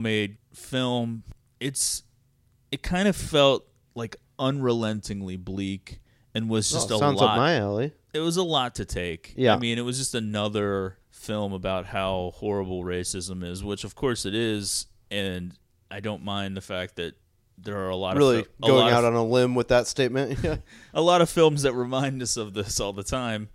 made film. It's it kind of felt like unrelentingly bleak and was just oh, sounds a lot of my alley. It was a lot to take. Yeah, I mean, it was just another film about how horrible racism is, which of course it is, and I don't mind the fact that there are a lot really of really going a lot out of, on a limb with that statement. a lot of films that remind us of this all the time.